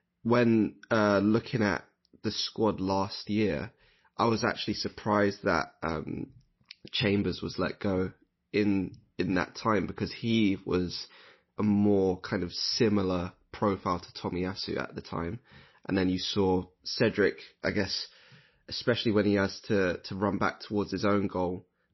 when uh, looking at the squad last year, I was actually surprised that um, Chambers was let go in in that time because he was. A more kind of similar profile to Tommy at the time, and then you saw Cedric. I guess, especially when he has to to run back towards his own goal,